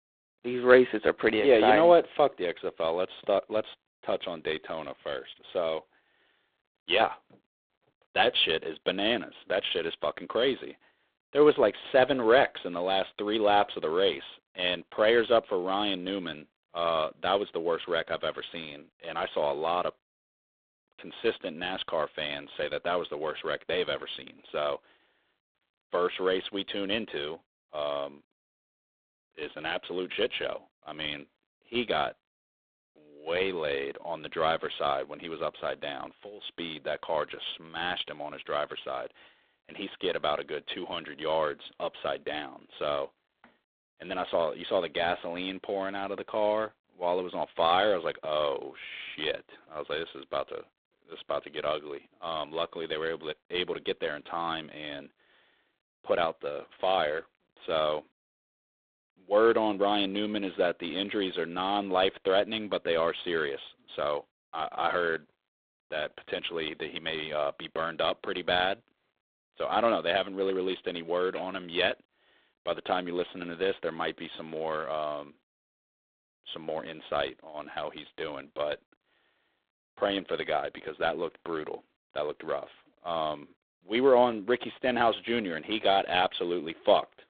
These races are pretty exciting. Yeah, you know what? Fuck the XFL. Let's stu- let's touch on Daytona first. So, yeah, that shit is bananas. That shit is fucking crazy. There was like seven wrecks in the last three laps of the race, and prayers up for Ryan Newman. Uh, that was the worst wreck I've ever seen, and I saw a lot of consistent NASCAR fans say that that was the worst wreck they've ever seen. So first race we tune into um, is an absolute shit show i mean he got waylaid on the driver's side when he was upside down full speed that car just smashed him on his driver's side and he skid about a good 200 yards upside down so and then i saw you saw the gasoline pouring out of the car while it was on fire i was like oh shit i was like this is about to this is about to get ugly um, luckily they were able to, able to get there in time and put out the fire. So word on Ryan Newman is that the injuries are non-life threatening, but they are serious. So I, I heard that potentially that he may uh, be burned up pretty bad. So I don't know. They haven't really released any word on him yet. By the time you listen to this, there might be some more, um, some more insight on how he's doing, but praying for the guy because that looked brutal. That looked rough. Um, we were on Ricky Stenhouse Jr., and he got absolutely fucked.